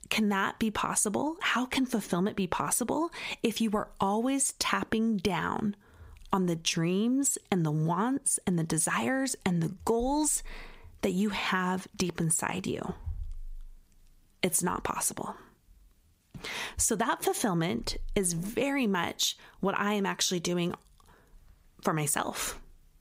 can that be possible? How can fulfillment be possible if you are always tapping down on the dreams and the wants and the desires and the goals that you have deep inside you? It's not possible. So that fulfillment is very much what I am actually doing for myself.